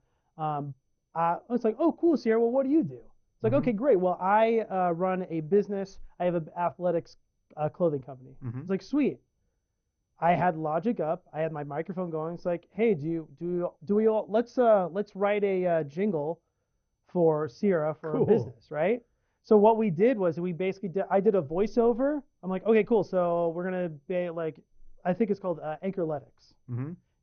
Um, uh, I was like, "Oh, cool, Sierra. Well, what do you do?" It's like, mm-hmm. "Okay, great. Well, I uh, run a business. I have an athletics uh, clothing company." Mm-hmm. It's like, "Sweet." I had Logic up. I had my microphone going. It's like, "Hey, do you do we, do we all let's uh, let's write a uh, jingle for Sierra for cool. a business, right?" So what we did was we basically did, I did a voiceover. I'm like, "Okay, cool. So we're gonna be like." I think it's called uh, Anchor hmm